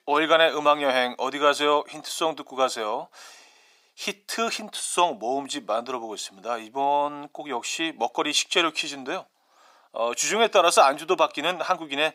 5일간의 음악여행 어디 가세요? 힌트송 듣고 가세요. 히트 힌트송 모음집 만들어 보고 있습니다. 이번 곡 역시 먹거리 식재료 퀴즈인데요. 어, 주중에 따라서 안주도 바뀌는 한국인의